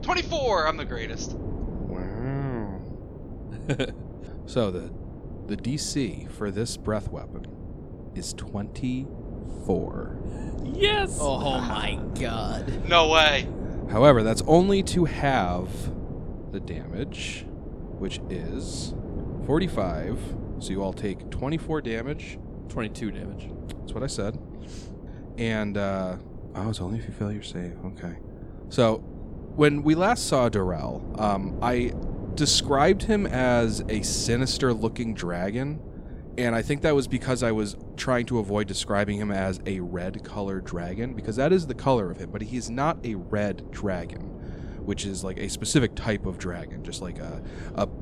Twenty-four! I'm the greatest. Wow. so the the DC for this breath weapon. Is 24. Yes! Oh my god. No way. However, that's only to have the damage, which is 45. So you all take 24 damage, 22 damage. That's what I said. And. Uh, oh, it's only if you fail your save. Okay. So when we last saw Durrell, um I described him as a sinister looking dragon. And I think that was because I was trying to avoid describing him as a red-colored dragon, because that is the color of him. But he is not a red dragon, which is like a specific type of dragon, just like a a,